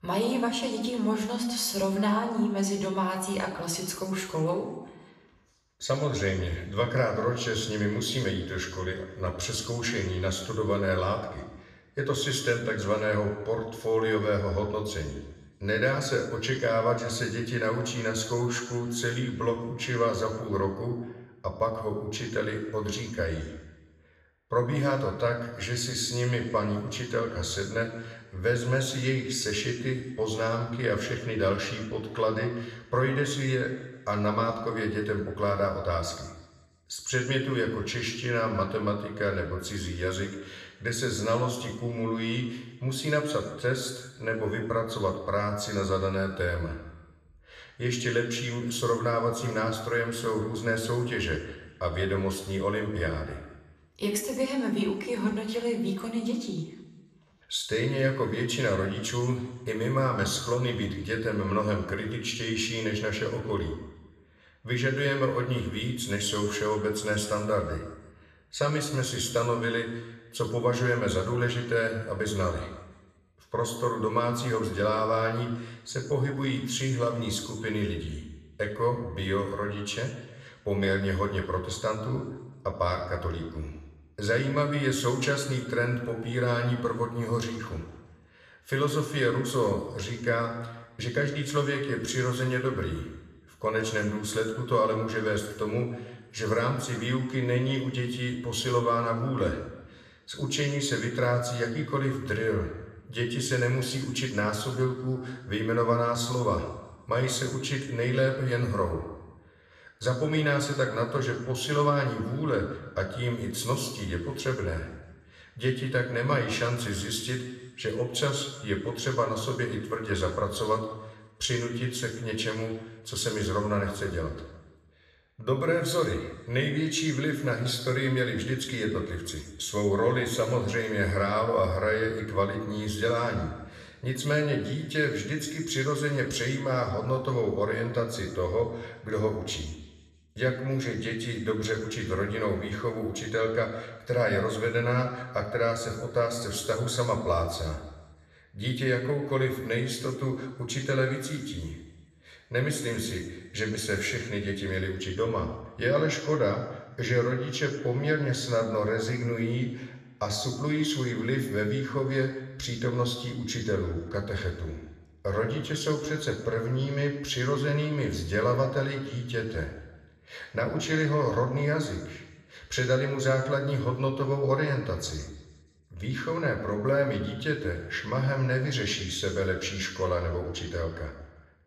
Mají vaše děti možnost srovnání mezi domácí a klasickou školou? Samozřejmě, dvakrát ročně s nimi musíme jít do školy na přeskoušení nastudované látky. Je to systém takzvaného portfoliového hodnocení. Nedá se očekávat, že se děti naučí na zkoušku celý blok učiva za půl roku a pak ho učiteli odříkají. Probíhá to tak, že si s nimi paní učitelka sedne, vezme si jejich sešity, poznámky a všechny další podklady, projde si je. A namátkově dětem pokládá otázky. Z předmětů jako čeština, matematika nebo cizí jazyk, kde se znalosti kumulují, musí napsat cest nebo vypracovat práci na zadané téma. Ještě lepším srovnávacím nástrojem jsou různé soutěže a vědomostní olympiády. Jak jste během výuky hodnotili výkony dětí? Stejně jako většina rodičů i my máme sklony být k dětem mnohem kritičtější než naše okolí. Vyžadujeme od nich víc, než jsou všeobecné standardy. Sami jsme si stanovili, co považujeme za důležité, aby znali. V prostoru domácího vzdělávání se pohybují tři hlavní skupiny lidí. Eko, bio, rodiče, poměrně hodně protestantů a pár katolíků. Zajímavý je současný trend popírání prvotního říchu. Filozofie Rousseau říká, že každý člověk je přirozeně dobrý. Konečném důsledku to ale může vést k tomu, že v rámci výuky není u dětí posilována vůle. Z učení se vytrácí jakýkoliv drill. Děti se nemusí učit násobilku vyjmenovaná slova, mají se učit nejlépe jen hrou. Zapomíná se tak na to, že posilování vůle a tím i cností je potřebné. Děti tak nemají šanci zjistit, že občas je potřeba na sobě i tvrdě zapracovat přinutit se k něčemu, co se mi zrovna nechce dělat. Dobré vzory. Největší vliv na historii měli vždycky jednotlivci. Svou roli samozřejmě hrálo a hraje i kvalitní vzdělání. Nicméně dítě vždycky přirozeně přejímá hodnotovou orientaci toho, kdo ho učí. Jak může děti dobře učit rodinou výchovu učitelka, která je rozvedená a která se v otázce vztahu sama plácá? Dítě jakoukoliv nejistotu učitele vycítí? Nemyslím si, že by se všechny děti měly učit doma. Je ale škoda, že rodiče poměrně snadno rezignují a suplují svůj vliv ve výchově přítomností učitelů katechetu. Rodiče jsou přece prvními přirozenými vzdělavateli dítěte. Naučili ho rodný jazyk, předali mu základní hodnotovou orientaci. Výchovné problémy dítěte šmahem nevyřeší sebe lepší škola nebo učitelka.